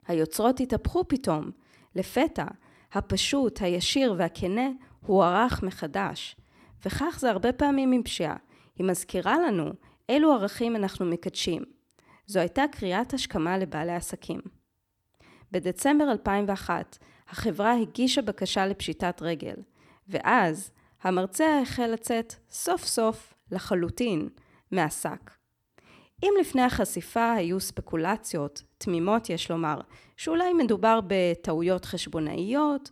היוצרות התהפכו פתאום, לפתע, הפשוט, הישיר והכנה, הוערך מחדש. וכך זה הרבה פעמים עם פשיעה, היא מזכירה לנו אילו ערכים אנחנו מקדשים. זו הייתה קריאת השכמה לבעלי עסקים. בדצמבר 2001, החברה הגישה בקשה לפשיטת רגל, ואז המרצה החל לצאת סוף סוף לחלוטין מהשק. אם לפני החשיפה היו ספקולציות, תמימות יש לומר, שאולי מדובר בטעויות חשבונאיות,